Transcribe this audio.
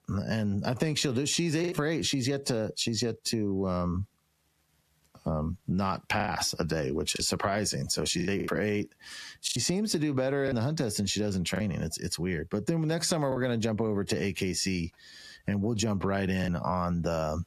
and I think she'll do. She's eight for eight. She's yet to she's yet to um, um not pass a day, which is surprising. So she's eight for eight. She seems to do better in the hunt test than she does in training. It's it's weird. But then next summer we're gonna jump over to AKC, and we'll jump right in on the